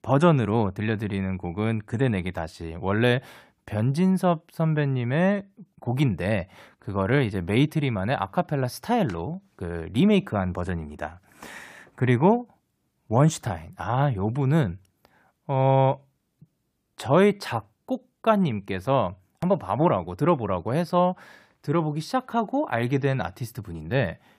버전으로 들려드리는 곡은 그대 내게 다시 원래 변진섭 선배님의 곡인데, 그거를 이제 메이트리만의 아카펠라 스타일로 그 리메이크한 버전입니다. 그리고, 원슈타인. 아, 요 분은, 어, 저의 작곡가님께서 한번 봐보라고, 들어보라고 해서 들어보기 시작하고 알게 된 아티스트 분인데,